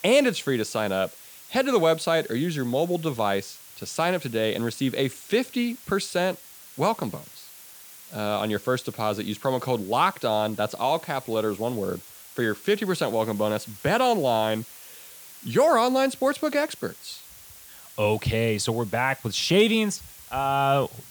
And it's free to sign up. Head to the website or use your mobile device to sign up today and receive a 50% welcome bonus uh, on your first deposit. Use promo code LOCKEDON. That's all capital letters, one word. For your fifty percent welcome bonus, bet online. Your online sportsbook experts. Okay, so we're back with shavings. Uh,